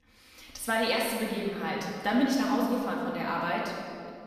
Das war die erste Begebenheit. Dann bin ich nach Hause gefahren von der Arbeit